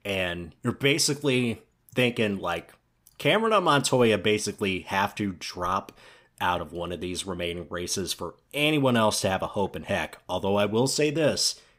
And you're basically thinking like Cameron and Montoya basically have to drop out of one of these remaining races for anyone else to have a hope in heck. Although I will say this